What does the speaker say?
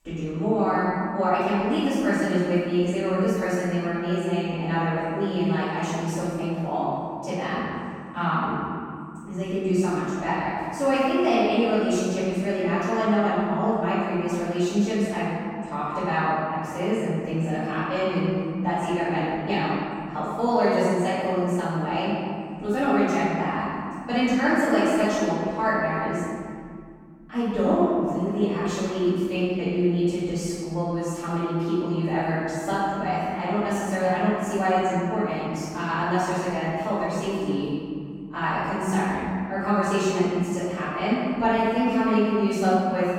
to do more, or I can't believe this person is with me because they were with this person, they were amazing, and now they're with me, and like, I should be so thankful. Them um, because they can do so much better. So I think that in any relationship, it's really natural. I know in all of my previous relationships, I've talked about exes and things that have happened, and that's either been, you know, helpful or just insightful in some way. So I don't reject that. But in terms of like sexual partners, I don't really actually think that you need to disclose how many people you've ever slept with. I don't necessarily. I don't see why that's important, uh, unless there's like a health or safety uh, concern or conversation that needs to happen. But I think how many people you slept with